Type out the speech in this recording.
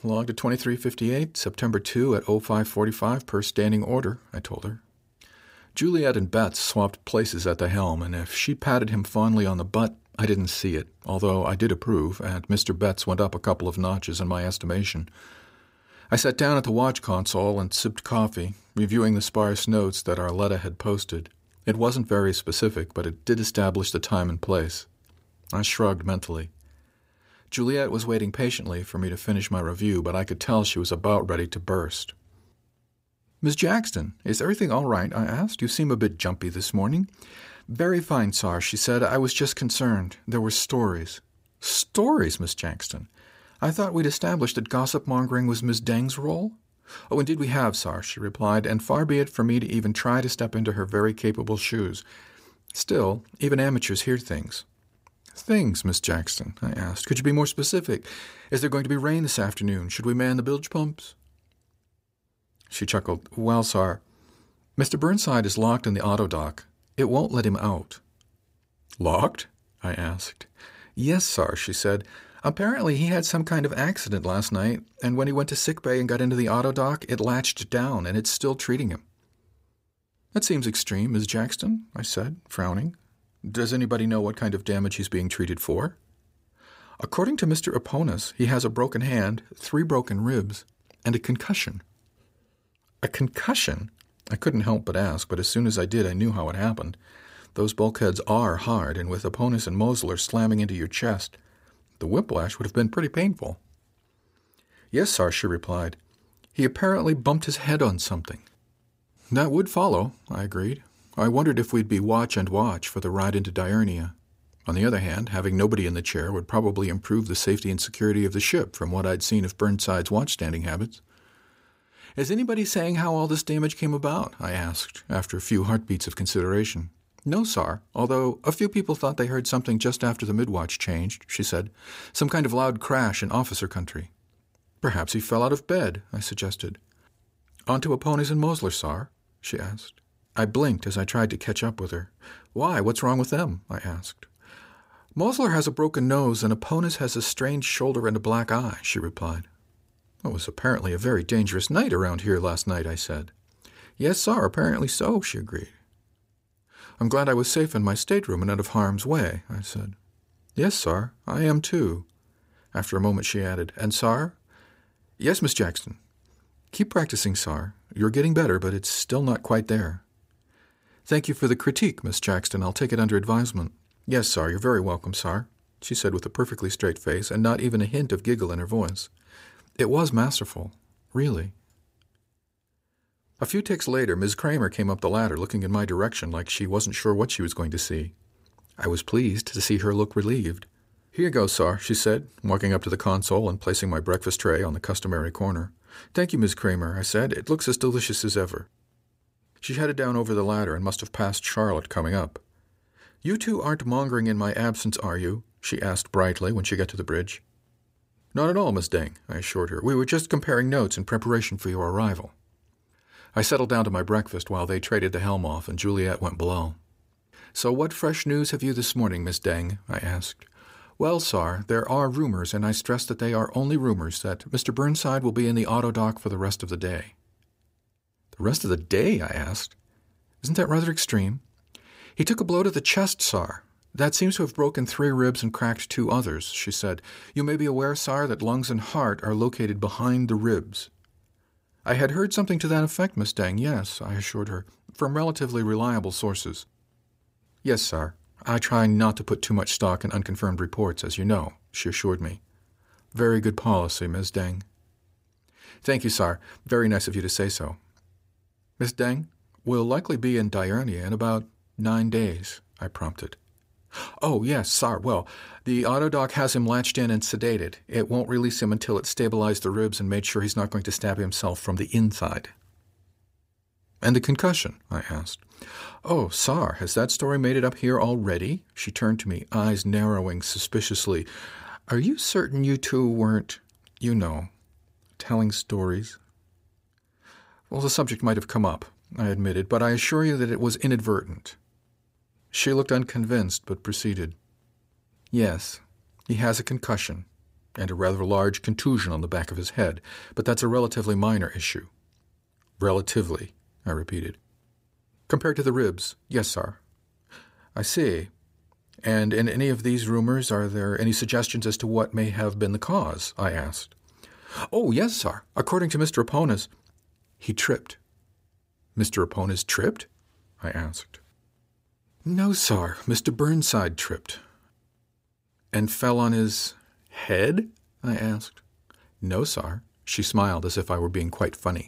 September 2 at 0545, per standing order, I told her. Juliet and Betz swapped places at the helm, and if she patted him fondly on the butt, I didn't see it, although I did approve, and Mr. Betts went up a couple of notches in my estimation. I sat down at the watch console and sipped coffee, reviewing the sparse notes that Arletta had posted. It wasn't very specific, but it did establish the time and place. I shrugged mentally. Juliet was waiting patiently for me to finish my review, but I could tell she was about ready to burst. Miss Jackson, is everything all right? I asked. You seem a bit jumpy this morning. Very fine, sar," she said. "I was just concerned. There were stories, stories, Miss Jackson. I thought we'd established that gossip mongering was Miss Deng's role. Oh, indeed, we have, sar," she replied. "And far be it for me to even try to step into her very capable shoes. Still, even amateurs hear things. Things, Miss Jackson," I asked. "Could you be more specific? Is there going to be rain this afternoon? Should we man the bilge pumps?" She chuckled. "Well, sar, Mister Burnside is locked in the auto dock." It won't let him out. Locked, I asked. Yes, sir," she said. Apparently, he had some kind of accident last night, and when he went to sick bay and got into the auto dock, it latched down, and it's still treating him. That seems extreme," is Jackson, I said, frowning. Does anybody know what kind of damage he's being treated for? According to Mister. Opponus, he has a broken hand, three broken ribs, and a concussion. A concussion. I couldn't help but ask, but as soon as I did, I knew how it happened. Those bulkheads are hard, and with opponents and Mosler slamming into your chest, the whiplash would have been pretty painful. Yes, sir," she replied. He apparently bumped his head on something. That would follow," I agreed. I wondered if we'd be watch and watch for the ride into Diurnia. On the other hand, having nobody in the chair would probably improve the safety and security of the ship, from what I'd seen of Burnside's watchstanding habits. Is anybody saying how all this damage came about? I asked after a few heartbeats of consideration. No, sir, Although a few people thought they heard something just after the midwatch changed, she said, some kind of loud crash in officer country. Perhaps he fell out of bed, I suggested. Onto a pony's and Mosler, sar, she asked. I blinked as I tried to catch up with her. Why? What's wrong with them? I asked. Mosler has a broken nose, and a has a strained shoulder and a black eye, she replied. "It was apparently a very dangerous night around here last night," I said. "Yes, sir, apparently so," she agreed. "I'm glad I was safe in my stateroom and out of harm's way," I said. "Yes, sir, I am too," after a moment she added. "And sir?" "Yes, Miss Jackson." "Keep practicing, sir. You're getting better, but it's still not quite there." "Thank you for the critique, Miss Jackson. I'll take it under advisement." "Yes, sir, you're very welcome, sir," she said with a perfectly straight face and not even a hint of giggle in her voice. It was masterful, really. A few ticks later, Miss Kramer came up the ladder looking in my direction like she wasn't sure what she was going to see. I was pleased to see her look relieved. Here you go, sir, she said, walking up to the console and placing my breakfast tray on the customary corner. Thank you, Miss Kramer, I said. It looks as delicious as ever. She headed down over the ladder and must have passed Charlotte coming up. You two aren't mongering in my absence, are you? she asked brightly when she got to the bridge. Not at all, Miss Deng, I assured her. We were just comparing notes in preparation for your arrival. I settled down to my breakfast while they traded the helm off and Juliet went below. So what fresh news have you this morning, Miss Deng? I asked. Well, sir, there are rumors, and I stress that they are only rumors, that Mr. Burnside will be in the auto dock for the rest of the day. The rest of the day? I asked. Isn't that rather extreme? He took a blow to the chest, Sar. That seems to have broken three ribs and cracked two others," she said. "You may be aware, sir, that lungs and heart are located behind the ribs." I had heard something to that effect, Miss Deng. Yes, I assured her, from relatively reliable sources. Yes, sir. I try not to put too much stock in unconfirmed reports, as you know," she assured me. "Very good policy, Miss Deng." Thank you, sir. Very nice of you to say so, Miss Deng. We'll likely be in Diurnia in about nine days," I prompted. "oh, yes, sar. well, the auto autodoc has him latched in and sedated. it won't release him until it's stabilized the ribs and made sure he's not going to stab himself from the inside." "and the concussion?" i asked. "oh, sar, has that story made it up here already?" she turned to me, eyes narrowing suspiciously. "are you certain you two weren't, you know, telling stories?" "well, the subject might have come up," i admitted, "but i assure you that it was inadvertent." she looked unconvinced, but proceeded. "yes. he has a concussion and a rather large contusion on the back of his head, but that's a relatively minor issue." "relatively?" i repeated. "compared to the ribs, yes, sir." "i see. and in any of these rumors, are there any suggestions as to what may have been the cause?" i asked. "oh, yes, sir. according to mr. opponis, he tripped." "mr. opponis tripped?" i asked. No, sir. Mr. Burnside tripped. And fell on his head? I asked. No, sir. She smiled as if I were being quite funny.